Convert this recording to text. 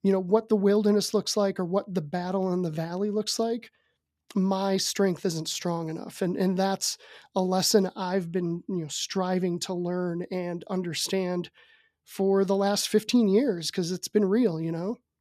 you know what the wilderness looks like or what the battle in the valley looks like my strength isn't strong enough, and and that's a lesson I've been you know, striving to learn and understand for the last fifteen years because it's been real, you know.